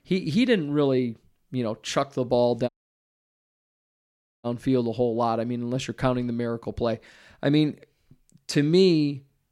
He he didn't really you know chuck the ball downfield a whole lot. I mean, unless you're counting the miracle play. I mean, to me,